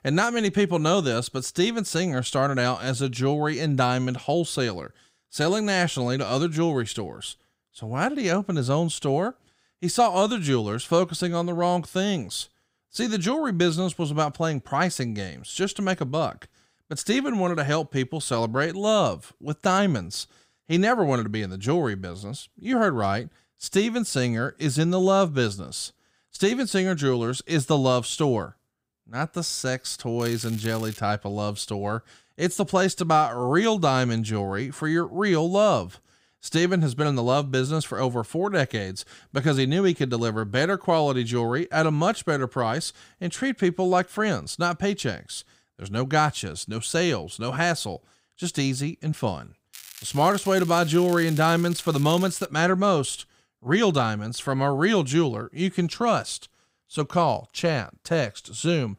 And not many people know this, but Steven Singer started out as a jewelry and diamond wholesaler, selling nationally to other jewelry stores. So, why did he open his own store? He saw other jewelers focusing on the wrong things. See, the jewelry business was about playing pricing games just to make a buck. But Steven wanted to help people celebrate love with diamonds. He never wanted to be in the jewelry business. You heard right. Steven Singer is in the love business. Steven Singer Jewelers is the love store, not the sex toys and jelly type of love store. It's the place to buy real diamond jewelry for your real love. Steven has been in the love business for over four decades because he knew he could deliver better quality jewelry at a much better price and treat people like friends, not paychecks. There's no gotchas, no sales, no hassle, just easy and fun smartest way to buy jewelry and diamonds for the moments that matter most real diamonds from a real jeweler you can trust so call chat text zoom